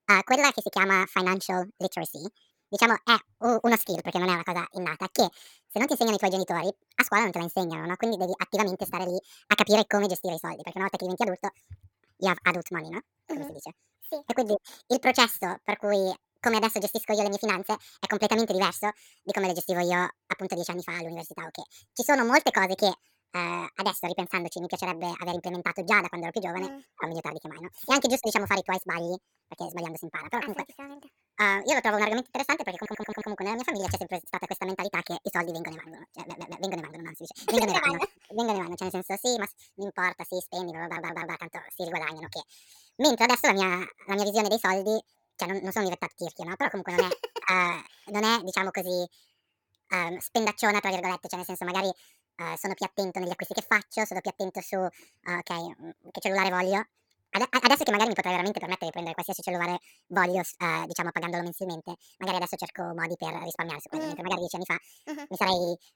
uh, quella che si chiama financial literacy, diciamo è u- uno skill perché non è una cosa innata che se non ti insegnano i tuoi genitori a scuola non te la insegnano, no? Quindi devi attivamente stare lì. A capire come gestire i soldi, perché una volta che diventi adulto you have adult money, no? Come mm-hmm. si dice? Sì. E quindi il processo per cui come adesso gestisco io le mie finanze è completamente diverso di come le gestivo io appunto dieci anni fa all'università o okay. che ci sono molte cose che Uh, adesso ripensandoci mi piacerebbe aver implementato già da quando ero più giovane, però, mm. meglio tardi che mai, no? Sì. E' anche giusto diciamo fare i tuoi sbagli, perché sbagliando si impara, però comunque uh, io lo trovo un argomento interessante perché comunque nella mia famiglia c'è sempre stata questa mentalità che i soldi vengono e vangono, cioè vengono e vangono, no? Si dice vengono e vangono vengono in mano cioè nel senso sì ma s- non importa si sì, spendi blah, blah, blah, tanto si riguadagnano che okay. mentre adesso la mia la mia visione dei soldi cioè non, non sono diventato tirchio no però comunque non è uh, non è diciamo così uh, spendacciona tra virgolette cioè nel senso magari uh, sono più attento negli acquisti che faccio sono più attento su Ok, che cellulare voglio? Ad- adesso che magari mi potrei veramente permettere di prendere qualsiasi cellulare voglio, uh, diciamo pagandolo mensilmente, magari adesso cerco modi per risparmiare su quello. Mm. Mentre magari dieci anni fa mm-hmm. mi sarei